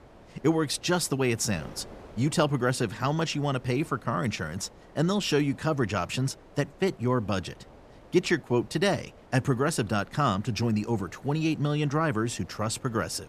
It works just the way it sounds. You tell Progressive how much you want to pay for car insurance, and they'll show you coverage options that fit your budget. Get your quote today at progressive.com to join the over 28 million drivers who trust